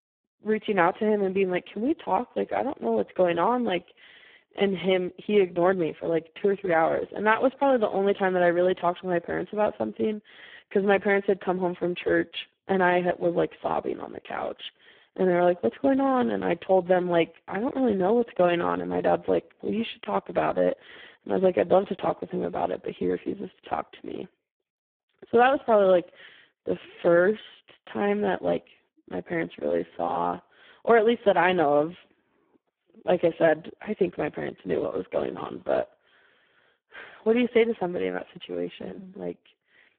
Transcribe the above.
reaching out to him and being like, "Can we talk?" Like, I don't know what's going on. Like, and him, he ignored me for like two or three hours. And that was probably the only time that I really talked with my parents about something because my parents had come home from church and I was like sobbing on the couch. And they were like, "What's going on?" And I told them like, "I don't really know what's going on." And my dad's like, "Well, you should talk about it." And I was like, "I'd love to talk with him about it, but he refuses to talk to me." So that was probably like the first time that like my parents really saw or at least that i know of like i said i think my parents knew what was going on but what do you say to somebody in that situation like